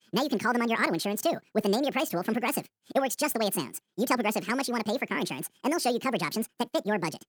Now you can call them on your auto insurance too with the Name Your Price tool from Progressive. It works just the way it sounds. You tell Progressive how much you want to pay for car insurance, and they'll show you coverage options that fit your budget.